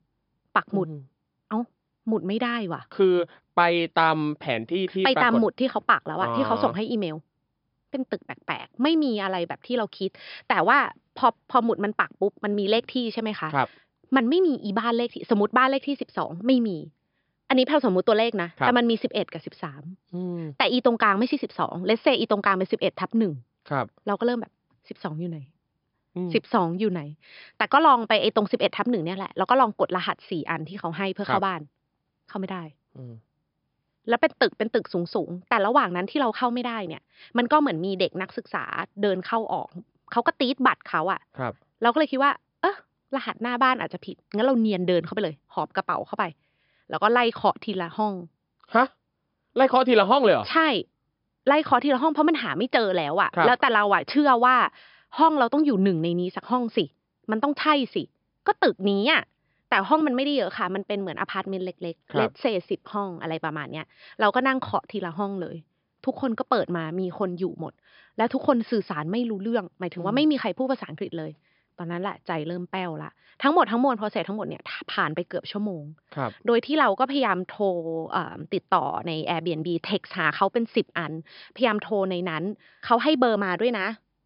อปักหมุดเอ้าหมุดไม่ได้ว่ะคือไปตามแผนที่ที่ไปตามหมุดที่เขาปักแล้วอ่ะที่เขาส่งให้อีเมลเป็นตึกแปลกๆไม่มีอะไรแบบที่เราคิดแต่ว่าพอพอหมุดมันปักปุ๊บมันมีเลขที่ใช่ไหมคะรับมันไม่มีอีบ้านเลขที่สมมติบ้านเลขที่สิบสองไม่มีอันนี้เาสมมติตัวเลขนะแต่มันมีสิบอ็ดกับสิบืมแต่อีตรงกลางไม่ใช่สิบสองเลสเซอีตรงกลางเป็นสิบอดทับหนึ่งเราก็เริ่มแบบสิบสองอยู่ไหนสิบสองอยู่ไหนแต่ก็ลองไปไอตรงสิบเ็ทับหนึ่งเนี่ยแหละเราก็ลองกดรหัส4ีอันที่เขาให้เพื่อเข้าบ้านเข้าไม่ได้แล้วเป็นตึกเป็นตึกสูงสูงแต่ระหว่างนั้นที่เราเข้าไม่ได้เนี่ยมันก็เหมือนมีเด็กนักศึกษาเดินเข้าออกเขาก็ตีดบัตรเขาอ่ะครับเราก็เลยคิดว่าเอรหัสหน้าบ้านอาจจะผิดงั้นเราเนียนเดินเข้าไปเลยหอบกระเป๋าเข้าไปแล้วก็ไล huh? ่เคาะทีละห้องฮะไล่เคาะทีละห้องเลยใช่ไล่เคาะทีละห้องเพราะมันหาไม่เจอแล้วอะแล้วแต่เราอะเชื่อว่าห้องเราต้องอยู่หนึ่งในนี้สักห้องสิมันต้องใช่สิก็ตึกนี้อะแต่ห้องมันไม่ได้เยอะค่ะมันเป็นเหมือนอพาร์ตเมนต์เล็กๆเลทเซษสิบห้องอะไรประมาณเนี้ยเราก็นั่งเคาะทีละห้องเลยทุกคนก็เปิดมามีคนอยู่หมดและทุกคนสื่อสารไม่รู้เรื่องหมายถึงว่าไม่มีใครพูดภาษาอังกฤษเลยตอนนั้นแหละใจเริ่มแป้วละทั้งหมดทั้งมวลพอเสร็จทั้งหมดเนี่ยผ่านไปเกือบชั่วโมงครับโดยที่เราก็พยายามโทรติดต่อใน Air ์บียนบีเทคหาเขาเป็นสิบอันพยายามโทรในนั้นเขาให้เบอร์มาด้วยนะ